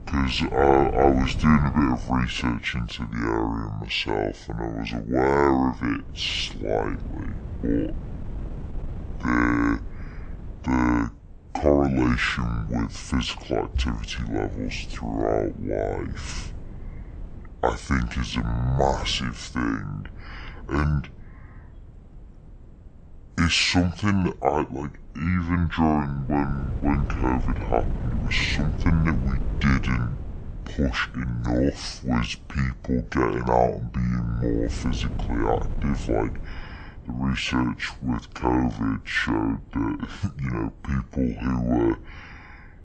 cause I, I was doing a bit of research into the area myself and I was aware of it slightly, but the, the correlation with physical activity levels throughout life. I think is a massive thing, and it's something that I like. Even during when when COVID happened, it was something that we didn't push enough. Was people getting out and being more physically active? Like the research with COVID showed that you know people who were